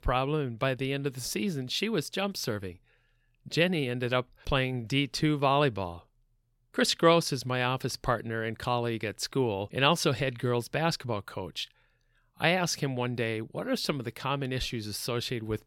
problem, and by the end of the season, she was jump serving. Jenny ended up playing D 2 volleyball. Chris Gross is my office partner and colleague at school, and also head girls' basketball coach. I asked him one day, What are some of the common issues associated with